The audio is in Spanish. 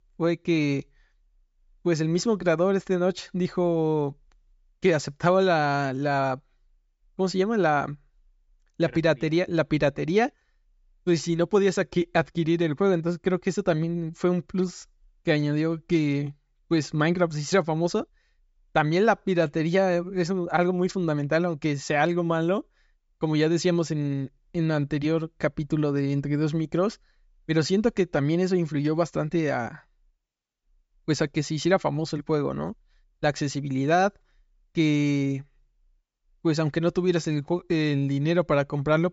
fue que pues el mismo creador esta noche dijo que aceptaba la. la ¿cómo se llama? la la piratería. La piratería pues si no podías adquirir el juego. Entonces creo que eso también fue un plus que añadió que pues, Minecraft se hiciera famoso. También la piratería es algo muy fundamental, aunque sea algo malo. Como ya decíamos en, en el anterior capítulo de Entre Dos Micros. Pero siento que también eso influyó bastante a. Pues a que se hiciera famoso el juego, ¿no? La accesibilidad. Que. Pues aunque no tuvieras el, el dinero para comprarlo...